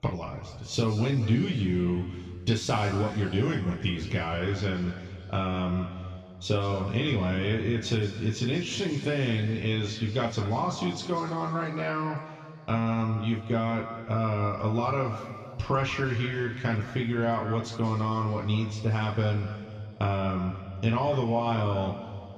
So when do you decide what you're doing with these guys? And um, so anyway, it's a it's an interesting thing. Is you've got some lawsuits going on right now. Um, you've got uh, a lot of pressure here to kind of figure out what's going on, what needs to happen. Um, and all the while,